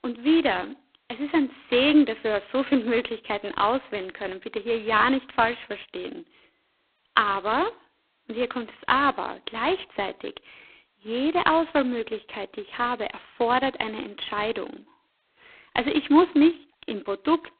Und wieder, es ist ein Segen, dass wir so viele Möglichkeiten auswählen können. Bitte hier ja nicht falsch verstehen. Aber, und hier kommt es Aber gleichzeitig, jede Auswahlmöglichkeit, die ich habe, erfordert eine Entscheidung. Also ich muss mich im